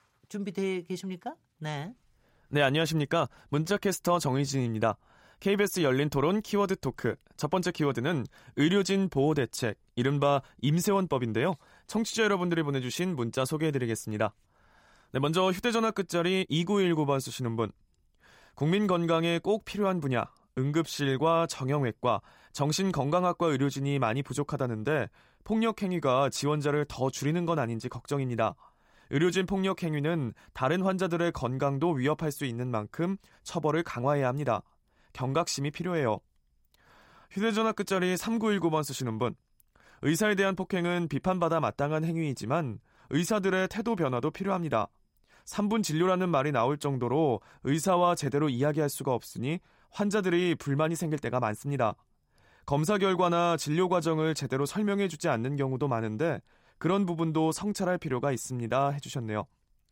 준비되 계십니까? 네. 네, 안녕하십니까. 문자캐스터 정희진입니다. KBS 열린 토론 키워드 토크. 첫 번째 키워드는 의료진 보호 대책, 이른바 임세원법인데요. 청취자 여러분들이 보내주신 문자 소개해 드리겠습니다. 네, 먼저 휴대전화 끝자리 2919번 쓰시는 분. 국민 건강에 꼭 필요한 분야, 응급실과 정형외과, 정신건강학과 의료진이 많이 부족하다는데, 폭력행위가 지원자를 더 줄이는 건 아닌지 걱정입니다. 의료진 폭력 행위는 다른 환자들의 건강도 위협할 수 있는 만큼 처벌을 강화해야 합니다. 경각심이 필요해요. 휴대전화 끝자리 3919번 쓰시는 분. 의사에 대한 폭행은 비판받아 마땅한 행위이지만 의사들의 태도 변화도 필요합니다. 3분 진료라는 말이 나올 정도로 의사와 제대로 이야기할 수가 없으니 환자들이 불만이 생길 때가 많습니다. 검사 결과나 진료 과정을 제대로 설명해 주지 않는 경우도 많은데 그런 부분도 성찰할 필요가 있습니다. 해주셨네요.